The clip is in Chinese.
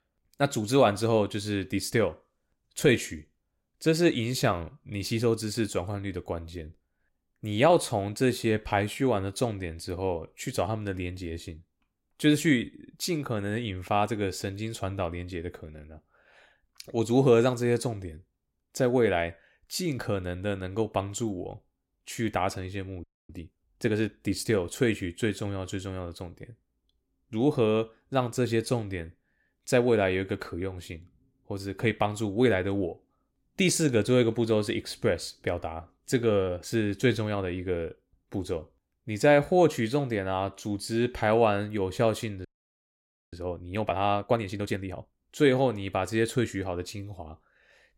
。那组织完之后就是 distill，萃取。这是影响你吸收知识转换率的关键。你要从这些排序完的重点之后，去找他们的连结性，就是去尽可能引发这个神经传导连结的可能啊。我如何让这些重点在未来尽可能的能够帮助我去达成一些目的？这个是 distill 萃取最重要最重要的重点。如何让这些重点在未来有一个可用性，或是可以帮助未来的我？第四个，最后一个步骤是 express 表达，这个是最重要的一个步骤。你在获取重点啊、组织排完有效性的时候，你又把它关联性都建立好。最后，你把这些萃取好的精华